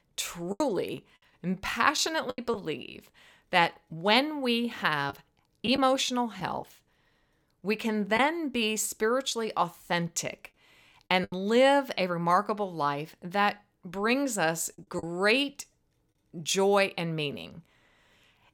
truly and passionately believe that when we have emotional health, we can then be spiritually authentic and live a remarkable life that brings us great joy and meaning.